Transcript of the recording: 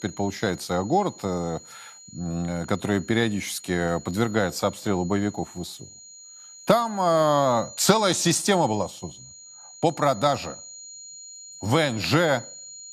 получается город, который периодически подвергается обстрелу боевиков ВСУ там э, целая система была создана по продаже внж